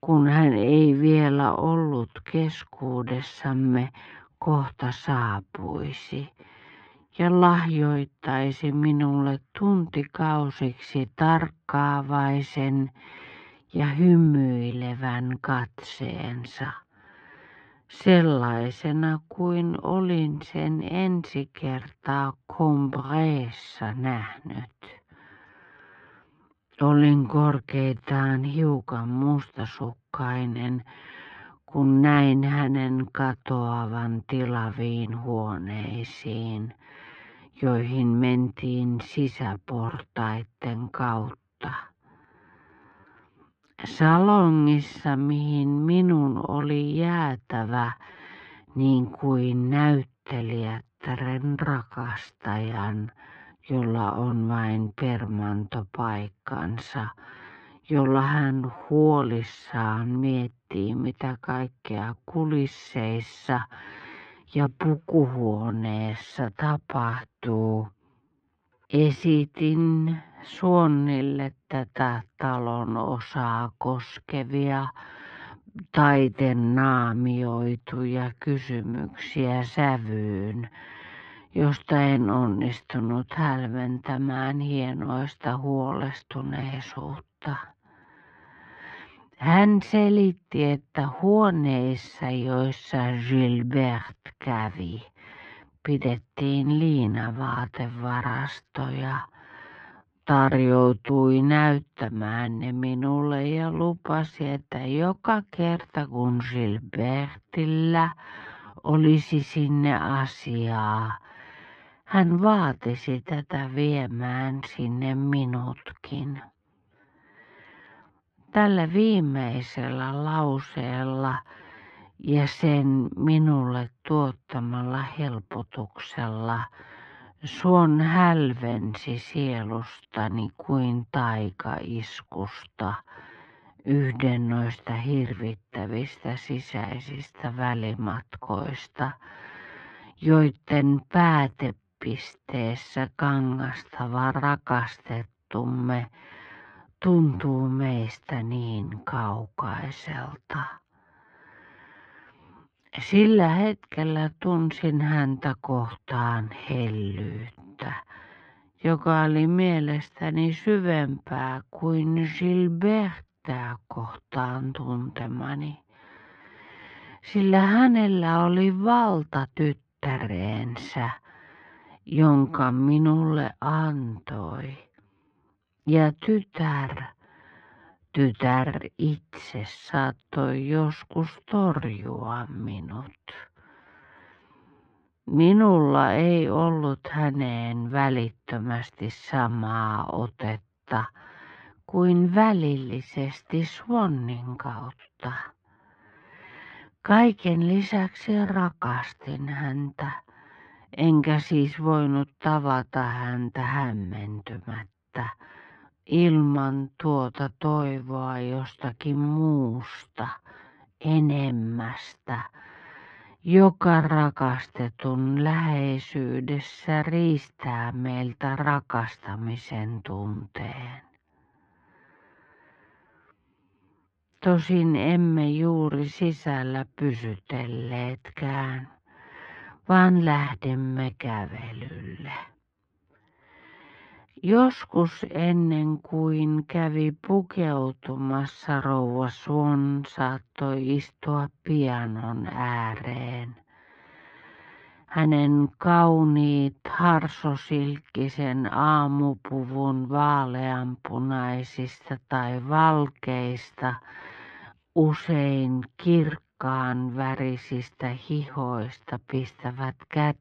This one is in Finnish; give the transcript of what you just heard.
kun hän ei vielä ollut keskuudessamme, kohta saapuisi ja lahjoittaisi minulle tuntikausiksi tarkkaavaisen ja hymyilevän katseensa, sellaisena kuin olin sen ensi kertaa Combreessa nähnyt. Olin korkeitaan hiukan mustasukkainen, kun näin hänen katoavan tilaviin huoneisiin, joihin mentiin sisäportaitten kautta. Salongissa, mihin minun oli jäätävä, niin kuin näyttelijättären rakastajan, jolla on vain permantopaikkansa, jolla hän huolissaan miettii, mitä kaikkea kulisseissa ja pukuhuoneessa tapahtuu. Esitin suonnille tätä talon osaa koskevia taiten naamioituja kysymyksiä sävyyn, josta en onnistunut hälventämään hienoista huolestuneisuutta. Hän selitti, että huoneissa, joissa Gilbert kävi, pidettiin liinavaatevarastoja, tarjoutui näyttämään ne minulle ja lupasi, että joka kerta kun Gilbertillä olisi sinne asiaa, hän vaatisi tätä viemään sinne minutkin. Tällä viimeisellä lauseella ja sen minulle tuottamalla helpotuksella suon hälvensi sielustani kuin taikaiskusta yhden noista hirvittävistä sisäisistä välimatkoista, joiden päätepisteessä kangastava rakastettumme tuntuu meistä niin kaukaiselta. Sillä hetkellä tunsin häntä kohtaan hellyyttä, joka oli mielestäni syvempää kuin Gilbertää kohtaan tuntemani. Sillä hänellä oli valta tyttäreensä, jonka minulle antoi. Ja tytär, tytär itse saattoi joskus torjua minut. Minulla ei ollut häneen välittömästi samaa otetta kuin välillisesti Swannin kautta. Kaiken lisäksi rakastin häntä, enkä siis voinut tavata häntä hämmentymättä, ilman tuota toivoa jostakin muusta, enemmästä, joka rakastetun läheisyydessä riistää meiltä rakastamisen tunteen. Tosin emme juuri sisällä pysytelleetkään, vaan lähdemme kävelylle. Joskus ennen kuin kävi pukeutumassa rouva Suon, saattoi istua pianon ääreen hänen kauniit harsosilkkisen aamupuvun vaaleanpunaisista tai valkeista, usein kirkkaan värisistä hihoista pistävät